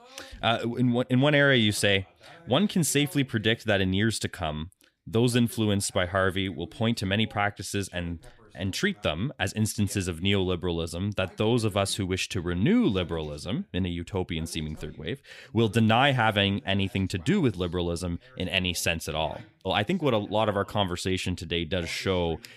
in one in one area. You say one can safely predict that in years to come, those influenced by Harvey will point to many practices and. And treat them as instances of neoliberalism. That those of us who wish to renew liberalism in a utopian seeming third wave will deny having anything to do with liberalism in any sense at all. Well, I think what a lot of our conversation today does show